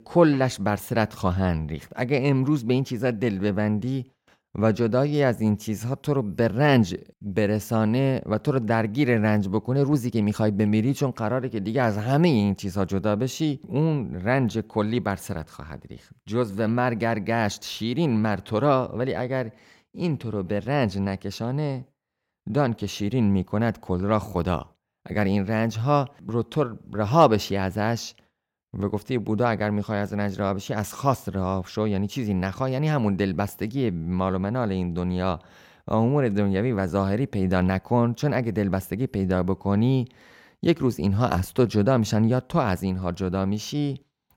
کلش بر سرت خواهند ریخت اگه امروز به این چیزا دل ببندی و جدایی از این چیزها تو رو به رنج برسانه و تو رو درگیر رنج بکنه روزی که میخوای بمیری چون قراره که دیگه از همه این چیزها جدا بشی اون رنج کلی بر سرت خواهد ریخت جزو مرگ مرگر گشت شیرین مر ولی اگر این تو رو به رنج نکشانه دان که شیرین میکند کل را خدا اگر این رنج ها رو تو رها بشی ازش و به گفتی بودا اگر میخوای از نجرا بشی از خاص رها شو یعنی چیزی نخوای یعنی همون دلبستگی مال و منال این دنیا امور دنیاوی و ظاهری پیدا نکن چون اگه دلبستگی پیدا بکنی یک روز اینها از تو جدا میشن یا تو از اینها جدا میشی